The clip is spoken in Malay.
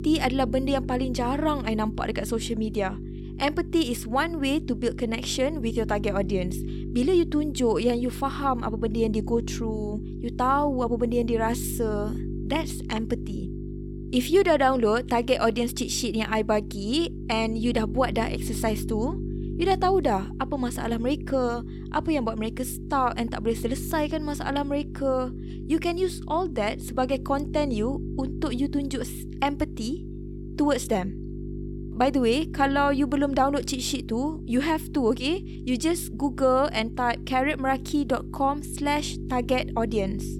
adalah benda yang paling jarang I nampak dekat social media. Empathy is one way to build connection with your target audience. Bila you tunjuk yang you faham apa benda yang dia go through, you tahu apa benda yang dia rasa, that's empathy. If you dah download target audience cheat sheet yang I bagi and you dah buat dah exercise tu You dah tahu dah apa masalah mereka, apa yang buat mereka stuck and tak boleh selesaikan masalah mereka. You can use all that sebagai content you untuk you tunjuk empathy towards them. By the way, kalau you belum download cheat sheet tu, you have to, okay? You just google and type carrotmeraki.com slash target audience.